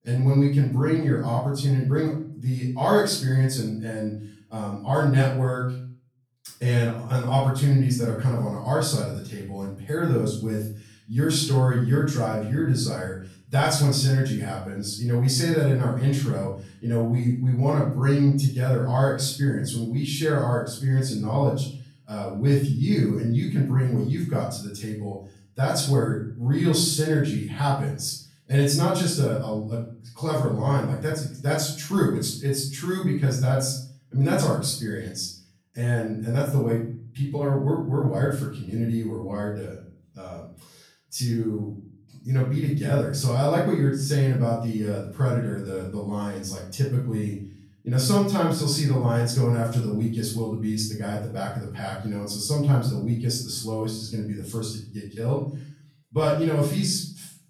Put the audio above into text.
and when we can bring your opportunity, bring the our experience and and um, our network and and opportunities that are kind of on our side of the table, and pair those with your story, your drive, your desire. That's when synergy happens. You know, we say that in our intro. You know, we we want to bring together our experience when we share our experience and knowledge uh, with you, and you can bring what you've got to the table. That's where real synergy happens, and it's not just a, a, a clever line. Like that's that's true. It's it's true because that's I mean that's our experience, and and that's the way people are. We're we're wired for community. We're wired to uh, to you know be together. So I like what you're saying about the uh, the predator the the lions. Like typically. You know, sometimes you'll see the lions going after the weakest wildebeest, the guy at the back of the pack, you know. And so sometimes the weakest, the slowest is going to be the first to get killed. But, you know, if he's